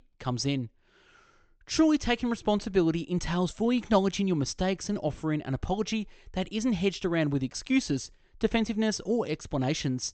comes in. Truly taking responsibility entails fully acknowledging your mistakes and offering an apology that isn't hedged around with excuses, defensiveness, or explanations.